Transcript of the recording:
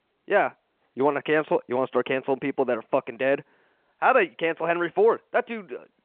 yeah. you want to cancel, you want to start canceling people that are fucking dead? how about you cancel henry ford? that dude